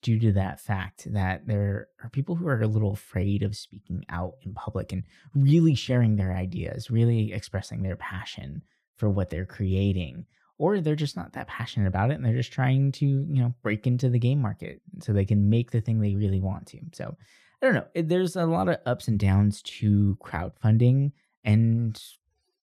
due to that fact that there are people who are a little afraid of speaking out in public and really sharing their ideas, really expressing their passion for what they're creating. Or they're just not that passionate about it, and they're just trying to, you know, break into the game market so they can make the thing they really want to. So I don't know. There's a lot of ups and downs to crowdfunding, and